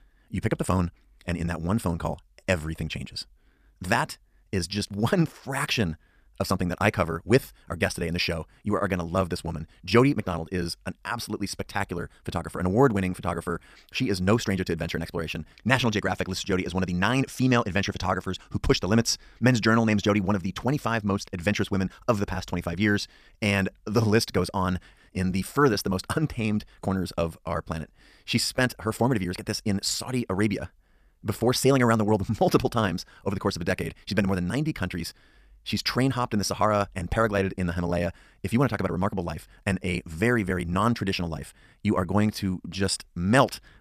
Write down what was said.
you pick up the phone. And in that one phone call, everything changes. That is just one fraction. Of something that I cover with our guest today in this show, you are gonna love this woman. Jody McDonald is an absolutely spectacular photographer, an award-winning photographer. She is no stranger to adventure and exploration. National Geographic lists Jody as one of the nine female adventure photographers who pushed the limits. Men's Journal names Jody one of the twenty-five most adventurous women of the past twenty-five years, and. The list goes on in the furthest, the most untamed corners of our planet. She spent her formative years, get this, in Saudi Arabia before sailing around the world multiple times over the course of a decade. She's been to more than 90 countries. She's train hopped in the Sahara and paraglided in the Himalaya. If you want to talk about a remarkable life and a very, very non traditional life, you are going to just melt